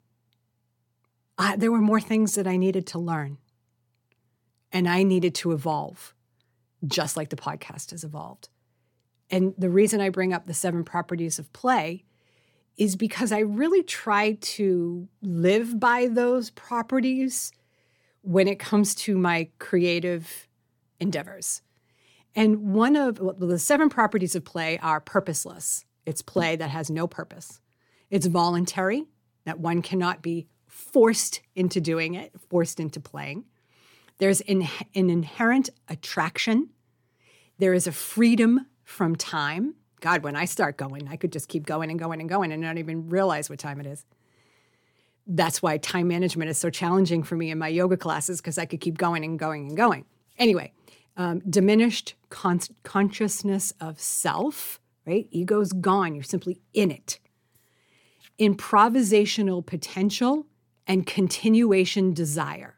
uh, there were more things that i needed to learn and i needed to evolve just like the podcast has evolved and the reason i bring up the seven properties of play is because i really try to live by those properties when it comes to my creative endeavors and one of well, the seven properties of play are purposeless it's play that has no purpose it's voluntary that one cannot be Forced into doing it, forced into playing. There's in, an inherent attraction. There is a freedom from time. God, when I start going, I could just keep going and going and going and not even realize what time it is. That's why time management is so challenging for me in my yoga classes, because I could keep going and going and going. Anyway, um, diminished con- consciousness of self, right? Ego's gone. You're simply in it. Improvisational potential. And continuation desire.